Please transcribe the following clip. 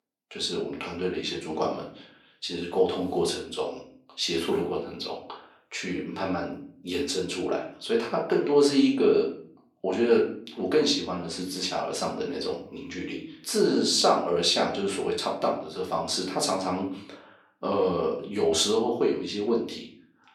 就是我们团队的一些主管们，其实沟通过程中协作的过程中。去慢慢衍生出来所以它更多是一个，我觉得我更喜欢的是自下而上的那种凝聚力，自上而下就是所谓 top down 的这方式，它常常呃有时候会有一些问题